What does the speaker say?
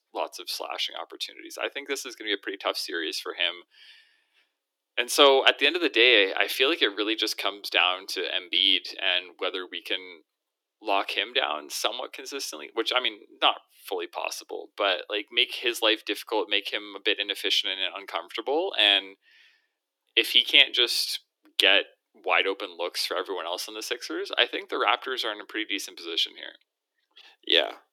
lots of slashing opportunities. I think this is going to be a pretty tough series for him. And so at the end of the day, I feel like it really just comes down to Embiid and whether we can lock him down somewhat consistently. Which I mean, not fully possible, but like make his life difficult, make him a bit inefficient and uncomfortable. And if he can't just get wide open looks for everyone else in the sixers i think the raptors are in a pretty decent position here yeah